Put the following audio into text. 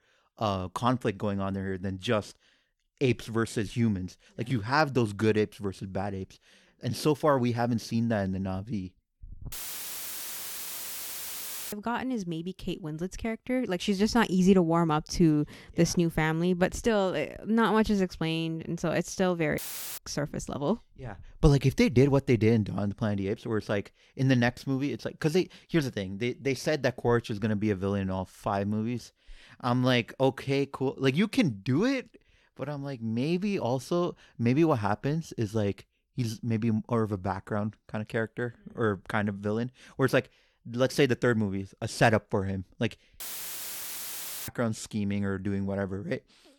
uh conflict going on there than just apes versus humans yeah. like you have those good apes versus bad apes and so far we haven't seen that in the navi have gotten is maybe kate winslet's character like she's just not easy to warm up to yeah. this new family but still not much is explained and so it's still very like surface level yeah but like if they did what they did on the planet of the apes where it's like in the next movie it's like because they here's the thing they, they said that quarch is going to be a villain in all five movies i'm like okay cool like you can do it but i'm like maybe also maybe what happens is like he's maybe more of a background kind of character mm-hmm. or kind of villain or it's like let's say the third movie is a setup for him like background scheming or doing whatever right